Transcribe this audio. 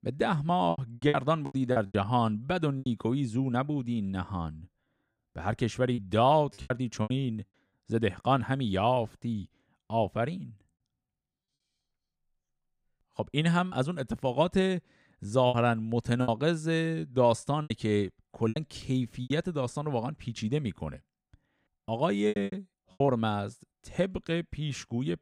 به ده ماه گردان بودی در جهان بد و نیکویی زو نبودی نهان به هر کشوری داد کردی چونین زدهقان همی یافتی آفرین خب این هم از اون اتفاقات ظاهرا متناقض داستانه که کلا کیفیت داستان رو واقعا پیچیده میکنه آقای هرمز طبق پیشگوی